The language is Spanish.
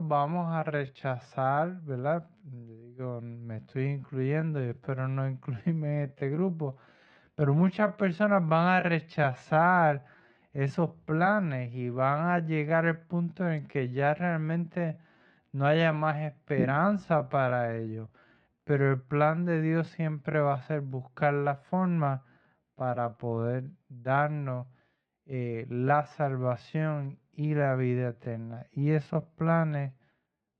vamos a rechazar, ¿verdad? Digo, me estoy incluyendo, espero no incluirme en este grupo, pero muchas personas van a rechazar esos planes y van a llegar al punto en el que ya realmente no haya más esperanza para ellos. Pero el plan de Dios siempre va a ser buscar la forma para poder darnos eh, la salvación y la vida eterna. Y esos planes